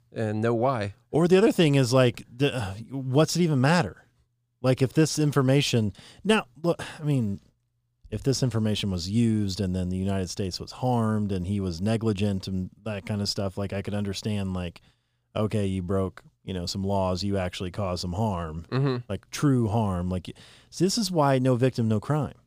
and uh, know why or the other thing is like the, uh, what's it even matter like if this information now look i mean if this information was used and then the united states was harmed and he was negligent and that kind of stuff like i could understand like okay you broke you know some laws you actually caused some harm mm-hmm. like true harm like see, this is why no victim no crime